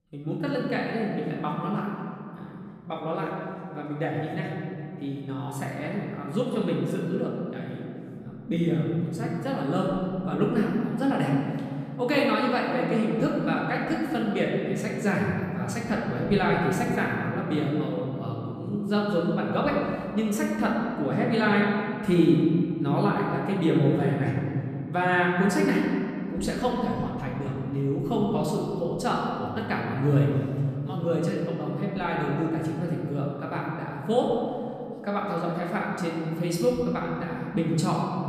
Mình muốn cất lên kệ thì mình lại bọc nó lại Bọc nó lại và mình để như thế này thì nó sẽ uh, giúp cho mình giữ được cái uh, bìa của cuốn sách rất là lâu. Và lúc nào nó cũng rất là đẹp. Ok, nói như vậy về cái hình thức và cách thức phân biệt cái sách giả và sách thật của Happy Life. Thì sách giả nó là bìa màu uh, cũng giống, giống bản gốc ấy. Nhưng sách thật của Happy Life thì nó lại là cái bìa màu vàng này. Và cuốn sách này cũng sẽ không thể hoàn thành được nếu không có sự hỗ trợ của tất cả mọi người. Mọi người trên cộng đồng Happy Life Đầu Tư Tài Chính và Thịnh Vượng các bạn đã vote. Các bạn theo dõi thái phạm trên Facebook, các bạn đã bình chọn